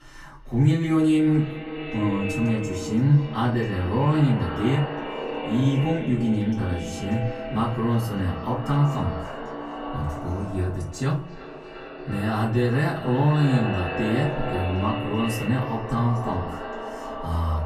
공일리오님 어청해주신 아델의 Rolling in the Deep, 이공육2님 달아주신 마크 론슨의 Up Town Funk 어두곡 이어 듣죠. 네, 아델의 Rolling in the Deep 그리고 마크 론슨의 Up Town Funk 아